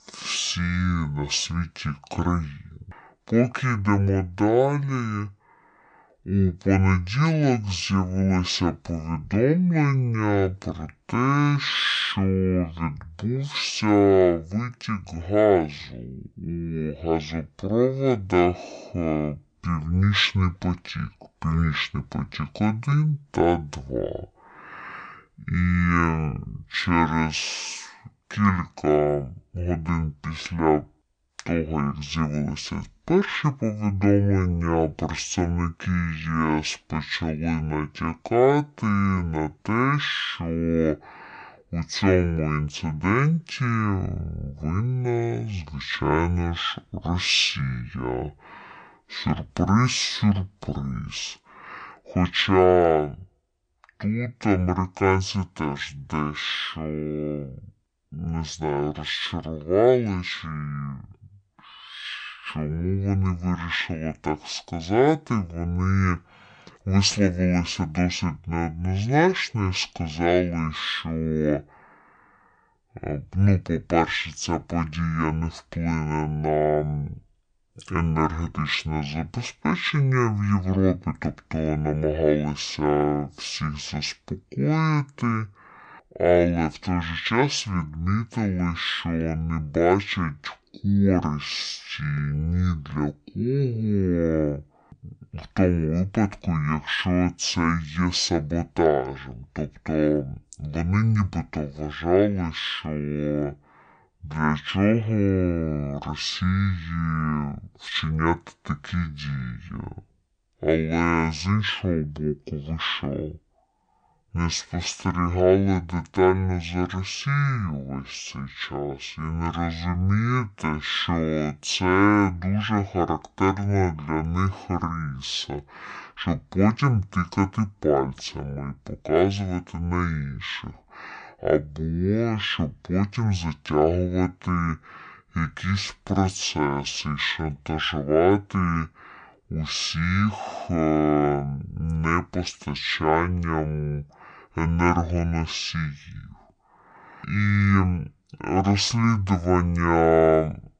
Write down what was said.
всі на світі країни. Поки йдемо далі, у понеділок з'явилися повідомлення про те, що відбувся витік газу у газопроводах, північний потік, північний потік, потік-1» та «2». І через кілька годин після. Того, як з'явилися перші повідомлення, представники ЄС почали натякати на те, що у цьому інциденті винна, звичайно ж, Росія. Сюрприз, сюрприз. Хоча тут американці теж дещо не знаю, розчарували, чи чому вони вирішили так сказати? Вони висловилися досить неоднозначно і сказали, що, ну, по-перше, ця подія не вплине на. Енергетичне забезпечення в Європі, тобто намагалися всіх заспокоїти, але в той же час відмітили, що не бачать користі ні для кого, в тому випадку, якщо це є саботажем, тобто вони нібито вважали, що для чого Росії вчиняти такі дії. Але з іншого боку, ви що? Не спостерігали детально за Росією весь цей час, і не розумієте, що це дуже характерна для них риса, щоб потім тикати пальцями і показувати на інших, або щоб потім затягувати якісь процеси і шантажувати усіх непостачанням енергоносіїв. І розслідування